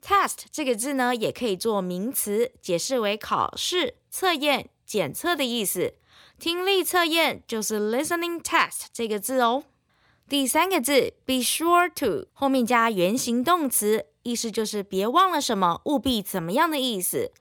Test 這個字呢,也可以做名詞,解釋為考試、測驗、檢測的意思。listening be sure to 后面加原型动词,